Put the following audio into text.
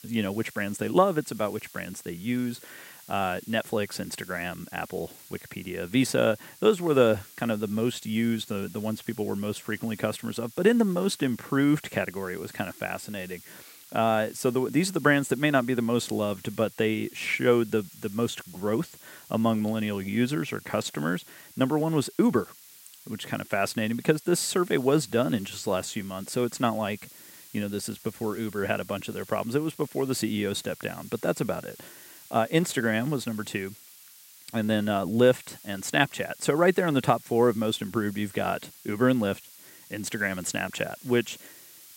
you know which brands they love it's about which brands they use uh, netflix instagram apple wikipedia visa those were the kind of the most used the, the ones people were most frequently customers of but in the most improved category it was kind of fascinating uh, so the, these are the brands that may not be the most loved but they showed the, the most growth among millennial users or customers number one was uber which is kind of fascinating because this survey was done in just the last few months. So it's not like, you know, this is before Uber had a bunch of their problems. It was before the CEO stepped down, but that's about it. Uh, Instagram was number two, and then uh, Lyft and Snapchat. So right there in the top four of most improved, you've got Uber and Lyft, Instagram and Snapchat, which